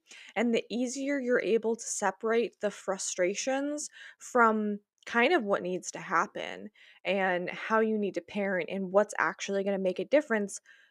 and the easier you're able to separate the frustrations from kind of what needs to happen and how you need to parent and what's actually going to make a difference